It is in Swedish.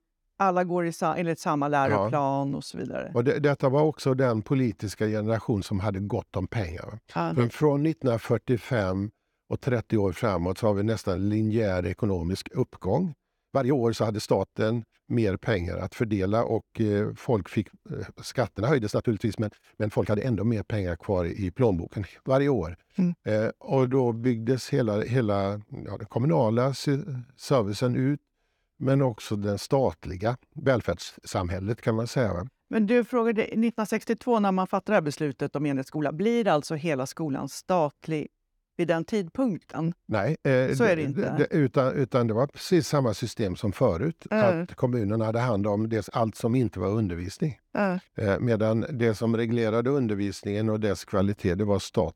alla går i sa- enligt samma läroplan ja. och så vidare. Och det, detta var också den politiska generation som hade gott om pengar. Ja. Från 1945 och 30 år framåt så har vi nästan linjär ekonomisk uppgång. Varje år så hade staten mer pengar att fördela. och eh, folk fick, eh, Skatterna höjdes naturligtvis, men, men folk hade ändå mer pengar kvar i plånboken. varje år. Mm. Eh, och då byggdes hela, hela ja, den kommunala servicen ut men också den statliga välfärdssamhället. kan man säga. Va? Men du frågade, 1962, när man fattade det här beslutet om enhetsskola blir alltså hela skolan statlig vid den tidpunkten? Nej, eh, Så är det, inte. Det, det, utan, utan det var precis samma system som förut. Uh. Att kommunerna hade hand om allt som inte var undervisning. Uh. Eh, medan det som reglerade undervisningen och dess kvalitet det var